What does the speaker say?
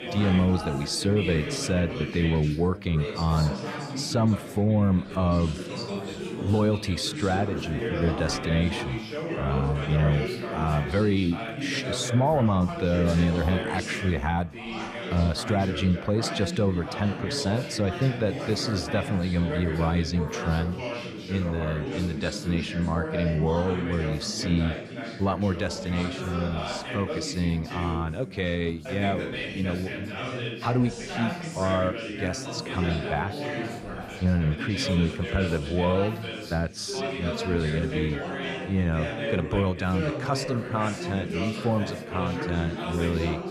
DMOs that we surveyed said that they were working on some form of loyalty strategy for their destination. Um, you know a uh, very sh- small amount though on the other hand actually had a uh, strategy in place just over 10% so i think that this is definitely going to be a rising trend in the in the destination marketing world where you see a lot more destinations focusing on okay yeah you know wh- how do we keep our guests coming back you know, in an increasingly competitive world that's you know, it's really going to be you know going to boil down to custom content new forms of content and really